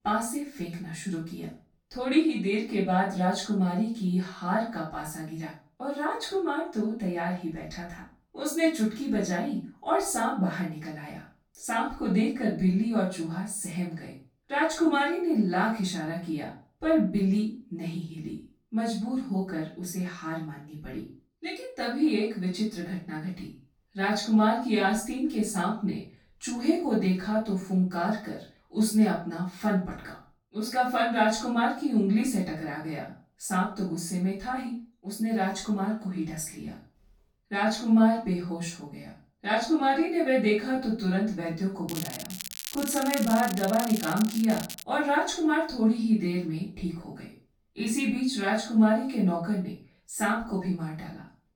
पासे फेंकना शुरू किया थोड़ी ही देर के बाद राजकुमारी की हार का पासा गिरा और राजकुमार तो तैयार ही बैठा था उसने चुटकी बजाई और सांप बाहर निकल आया सांप को देखकर बिल्ली और चूहा सहम गए राजकुमारी ने लाख इशारा किया पर बिल्ली नहीं हिली मजबूर होकर उसे हार माननी पड़ी लेकिन तभी एक विचित्र घटना घटी राजकुमार की आस्तीन के सांप ने चूहे को देखा तो फुंकार कर उसने अपना फन पटका उसका फन राजकुमार की उंगली से टकरा गया सांप तो गुस्से में था ही उसने राजकुमार को ही डस लिया राजकुमार बेहोश हो गया राजकुमारी ने वह देखा तो तुरंत वैद्यों को बुलाया कुछ समय बाद दवा ने काम किया और राजकुमार थोड़ी ही देर में ठीक हो गए इसी बीच राजकुमारी के नौकर ने सांप को भी मार डाला